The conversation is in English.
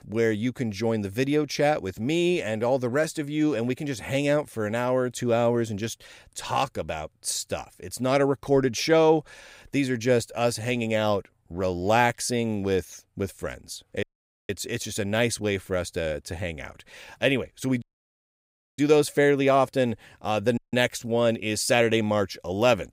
where you can join the video chat with me and all the rest of you, and we can just hang out for an hour, two hours, and just talk about stuff. It's not a recorded show. These are just us hanging out, relaxing with, with friends. It's it's just a nice way for us to, to hang out. Anyway, so we do those fairly often. Uh, the next one is Saturday, March